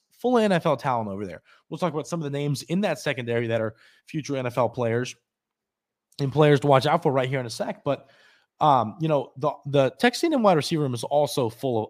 Full of NFL talent over there. We'll talk about some of the names in that secondary that are future NFL players and players to watch out for right here in a sec. But um, you know the the Texas and wide receiver room is also full